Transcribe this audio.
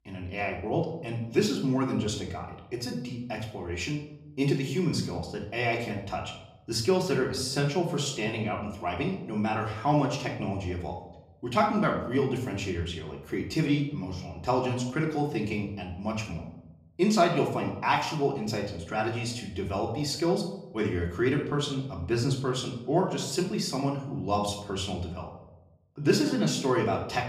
in an AI World. And this is more than just a guide, it's a deep exploration into the human skills that AI can't touch, the skills that are essential for standing out and thriving, no matter how much technology evolved. We're talking about real differentiators here, like creativity, emotional intelligence, critical thinking, and much more. Inside, you'll find actionable insights and strategies to develop these skills, whether you're a creative person, a business person, or just simply someone who loves personal development. This isn't a story about tech